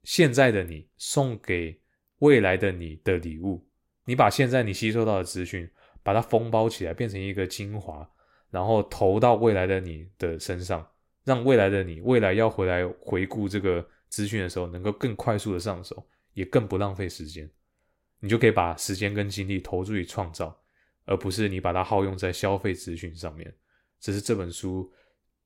现在的你送给未来的你的礼物。你把现在你吸收到的资讯，把它封包起来，变成一个精华，然后投到未来的你的身上，让未来的你未来要回来回顾这个。资讯的时候，能够更快速的上手，也更不浪费时间，你就可以把时间跟精力投注于创造，而不是你把它耗用在消费资讯上面。这是这本书